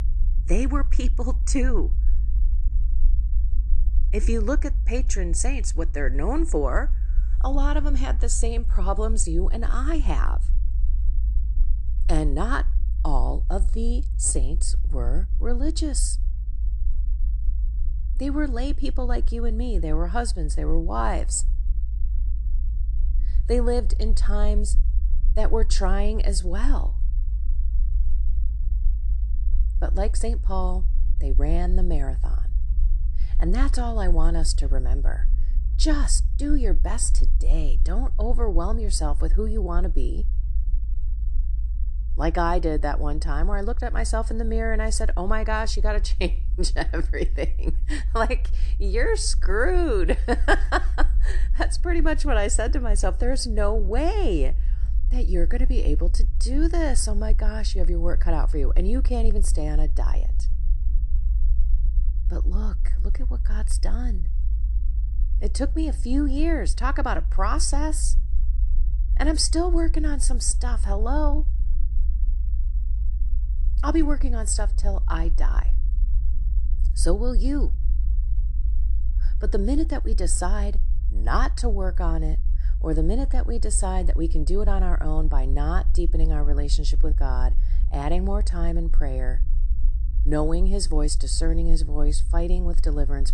they were people too. If you look at patron saints, what they're known for, a lot of them had the same problems you and I have. And not all of the saints were religious. They were lay people like you and me. They were husbands. They were wives. They lived in times that were trying as well. But like St. Paul, they ran the marathon. And that's all I want us to remember. Just do your best today. Don't overwhelm yourself with who you want to be. Like I did that one time where I looked at myself in the mirror and I said, Oh my gosh, you got to change everything. like you're screwed. that's pretty much what I said to myself. There's no way that you're going to be able to do this. Oh my gosh, you have your work cut out for you and you can't even stay on a diet. But look, look at what God's done. It took me a few years. Talk about a process. And I'm still working on some stuff. Hello. I'll be working on stuff till I die. So will you. But the minute that we decide not to work on it, or the minute that we decide that we can do it on our own by not deepening our relationship with God, adding more time in prayer, Knowing his voice, discerning his voice, fighting with deliverance